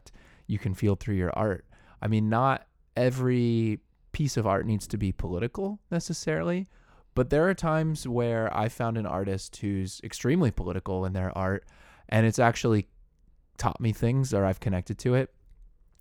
you can feel through your art. I mean, not every piece of art needs to be political necessarily. But there are times where I found an artist who's extremely political in their art, and it's actually taught me things, or I've connected to it.